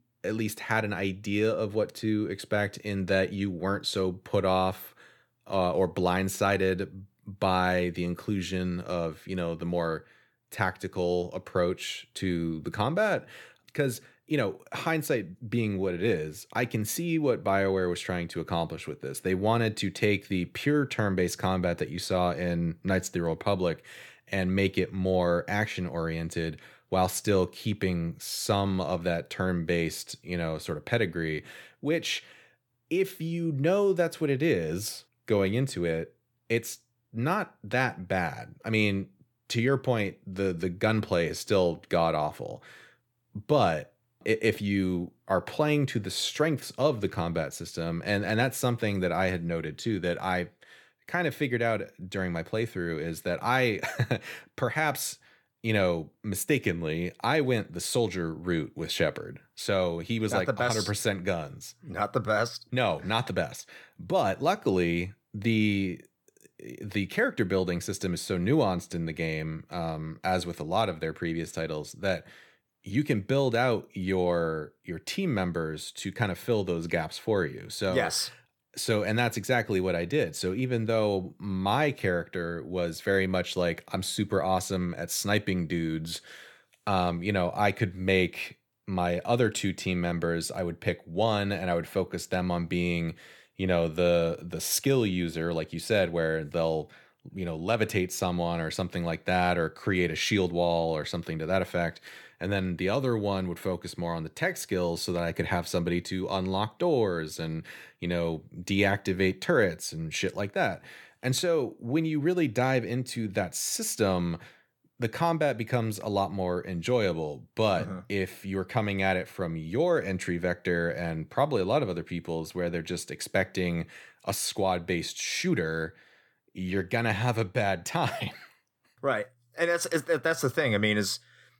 at least had an idea of what to expect in that you weren't so put off uh, or blindsided by the inclusion of, you know, the more... Tactical approach to the combat. Because, you know, hindsight being what it is, I can see what BioWare was trying to accomplish with this. They wanted to take the pure turn based combat that you saw in Knights of the Republic and make it more action oriented while still keeping some of that turn based, you know, sort of pedigree, which, if you know that's what it is going into it, it's not that bad. I mean, to your point, the the gunplay is still god awful, but if you are playing to the strengths of the combat system, and and that's something that I had noted too, that I kind of figured out during my playthrough is that I, perhaps, you know, mistakenly I went the soldier route with Shepard, so he was not like one hundred percent guns, not the best, no, not the best, but luckily the the character building system is so nuanced in the game um, as with a lot of their previous titles that you can build out your your team members to kind of fill those gaps for you so yes so and that's exactly what i did so even though my character was very much like i'm super awesome at sniping dudes um, you know i could make my other two team members i would pick one and i would focus them on being you know the the skill user like you said where they'll you know levitate someone or something like that or create a shield wall or something to that effect and then the other one would focus more on the tech skills so that i could have somebody to unlock doors and you know deactivate turrets and shit like that and so when you really dive into that system the combat becomes a lot more enjoyable, but uh-huh. if you're coming at it from your entry vector and probably a lot of other peoples, where they're just expecting a squad-based shooter, you're gonna have a bad time. Right, and that's that's the thing. I mean, is